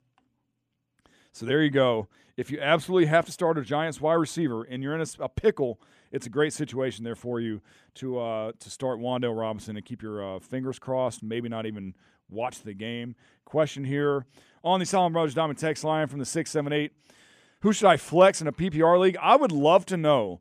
So there you go. If you absolutely have to start a Giants wide receiver and you're in a pickle, it's a great situation there for you to uh, to start Wandale Robinson and keep your uh, fingers crossed, maybe not even watch the game. Question here on the Solomon Rogers Diamond text line from the 678. Who should I flex in a PPR league? I would love to know